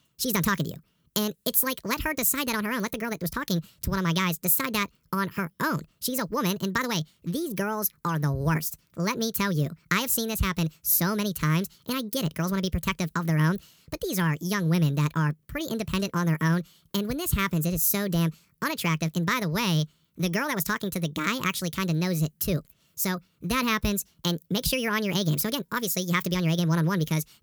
she's done talking to you. And it's like, let her decide that on her own. Let the girl that was talking to one of my guys decide that. On her own. She's a woman. And by the way, these girls are the worst. Let me tell you, I have seen this happen so many times. And I get it. Girls want to be protective of their own. But these are young women that are pretty independent on their own. And when this happens, it is so damn unattractive. And by the way, the girl that was talking to the guy actually kind of knows it too. So that happens. And make sure you're on your A game. So, again, obviously, you have to be on your A game one on one because